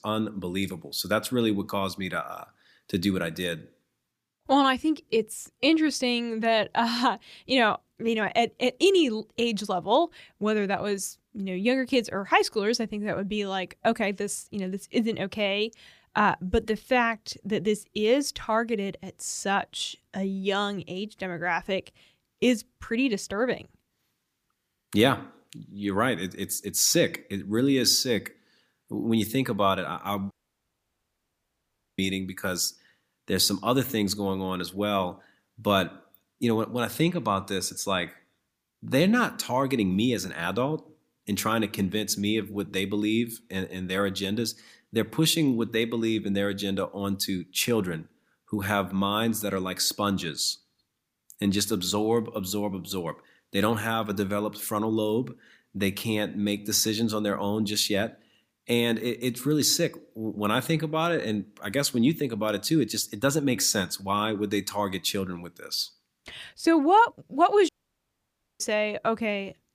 unbelievable. So that's really what caused me to, uh, to do what I did. Well, I think it's interesting that, uh, you know, you know, at at any age level, whether that was you know younger kids or high schoolers, I think that would be like, okay, this you know this isn't okay, uh, but the fact that this is targeted at such a young age demographic is pretty disturbing. Yeah, you're right. It, it's it's sick. It really is sick when you think about it. I meeting because there's some other things going on as well, but you know when i think about this it's like they're not targeting me as an adult and trying to convince me of what they believe and their agendas they're pushing what they believe in their agenda onto children who have minds that are like sponges and just absorb absorb absorb they don't have a developed frontal lobe they can't make decisions on their own just yet and it, it's really sick when i think about it and i guess when you think about it too it just it doesn't make sense why would they target children with this so what what was say, OK,